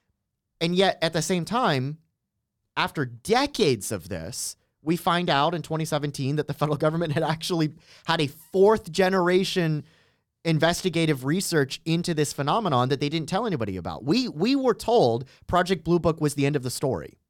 And yet at the same time after decades of this we find out in 2017 that the federal government had actually had a fourth generation investigative research into this phenomenon that they didn't tell anybody about. We, we were told Project Blue Book was the end of the story.